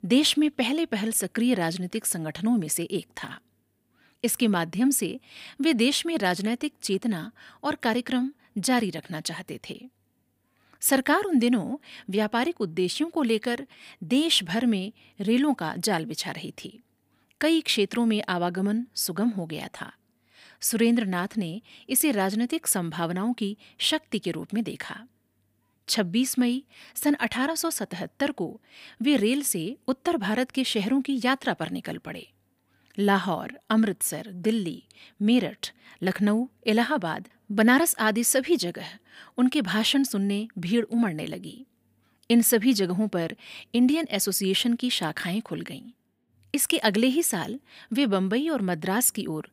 देश में पहले पहल सक्रिय राजनीतिक संगठनों में से एक था इसके माध्यम से वे देश में राजनीतिक चेतना और कार्यक्रम जारी रखना चाहते थे सरकार उन दिनों व्यापारिक उद्देश्यों को लेकर देशभर में रेलों का जाल बिछा रही थी कई क्षेत्रों में आवागमन सुगम हो गया था सुरेंद्र नाथ ने इसे राजनीतिक संभावनाओं की शक्ति के रूप में देखा 26 मई सन 1877 को वे रेल से उत्तर भारत के शहरों की यात्रा पर निकल पड़े लाहौर अमृतसर दिल्ली मेरठ लखनऊ इलाहाबाद बनारस आदि सभी जगह उनके भाषण सुनने भीड़ उमड़ने लगी इन सभी जगहों पर इंडियन एसोसिएशन की शाखाएं खुल गईं इसके अगले ही साल वे बम्बई और मद्रास की ओर